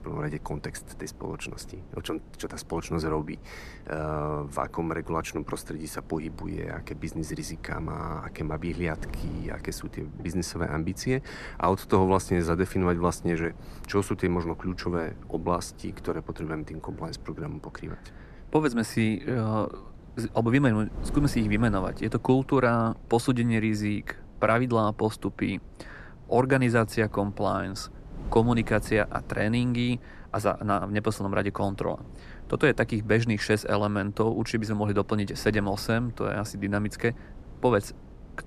prvom rade kontext tej spoločnosti. O čom, čo tá spoločnosť robí, e, v akom regulačnom prostredí sa pohybuje, aké biznis riziká má, aké má vyhliadky, aké sú tie biznisové ambície. A od toho vlastne zadefinovať vlastne, že čo sú tie možno kľúčové oblasti, ktoré potrebujeme tým compliance programom pokrývať. Povedzme si, alebo skúsme si ich vymenovať. Je to kultúra, posúdenie rizík, pravidlá a postupy, organizácia compliance, komunikácia a tréningy a za, na, v neposlednom rade kontrola. Toto je takých bežných 6 elementov, určite by sme mohli doplniť 7-8, to je asi dynamické. Povedz,